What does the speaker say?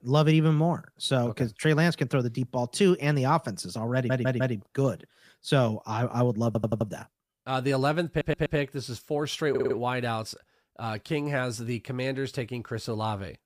Love it even more. So, because okay. Trey Lance can throw the deep ball too, and the offense is already good. So, I, I would love that. Uh, the 11th pick this is four straight wideouts. Uh, King has the commanders taking Chris Olave,